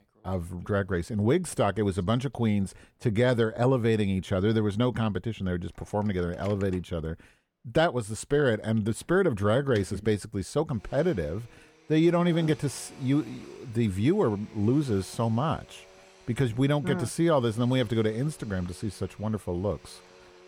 of Drag Race. In Wigstock, it was a bunch of queens together elevating each other. There was no competition. They were just performing together, and elevate each other. That was the spirit, and the spirit of Drag Race is basically so competitive. That you don't even uh-huh. get to see, you, you, the viewer loses so much because we don't get uh-huh. to see all this and then we have to go to instagram to see such wonderful looks